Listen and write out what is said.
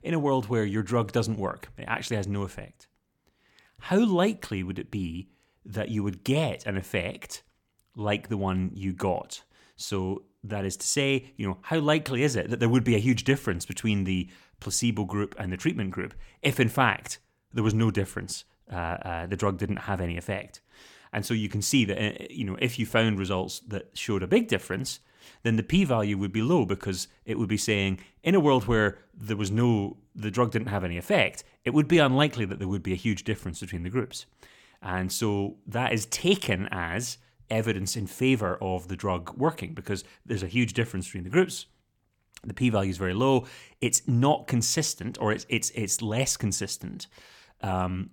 in a world where your drug doesn't work, it actually has no effect, how likely would it be that you would get an effect like the one you got so that is to say you know how likely is it that there would be a huge difference between the placebo group and the treatment group if in fact there was no difference uh, uh, the drug didn't have any effect and so you can see that uh, you know if you found results that showed a big difference then the p value would be low because it would be saying in a world where there was no the drug didn't have any effect it would be unlikely that there would be a huge difference between the groups and so that is taken as evidence in favour of the drug working because there's a huge difference between the groups. The p-value is very low. It's not consistent, or it's it's it's less consistent um,